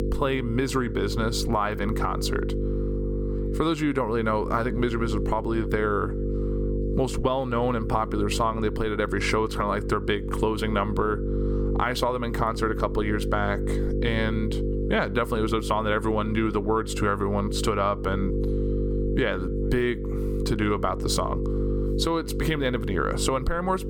play Misery Business live in concert for those of you who don't really know i think misery business is probably their most well-known and popular song they played at every show it's kind of like their big closing number i saw them in concert a couple years back and yeah definitely it was a song that everyone knew the words to everyone stood up and yeah the big to-do about the song so it became the end of an era so when paramore's